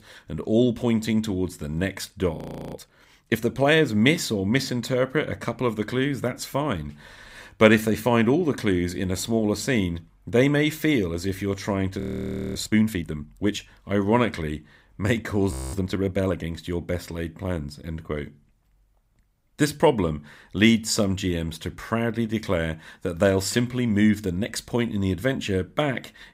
and all pointing towards the next dot. If the players miss or misinterpret a couple of the clues, that's fine. But if they find all the clues in a smaller scene, they may feel as if you're trying to spoon feed them, which, ironically, may cause them to rebel against your best laid plans. End quote. This problem leads some GMs to proudly declare that they'll simply move the next point in the adventure back